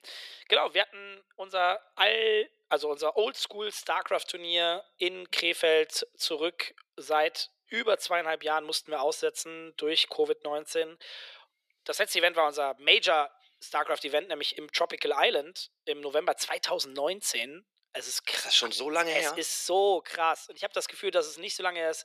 Genau, wir hatten unser all, also unser Old School StarCraft Turnier in Krefeld zurück. Seit über zweieinhalb Jahren mussten wir aussetzen durch Covid-19. Das letzte Event war unser Major Starcraft-Event nämlich im Tropical Island im November 2019. Es ist krass. Ist das schon so lange her. Es ist so krass. Und ich habe das Gefühl, dass es nicht so lange ist,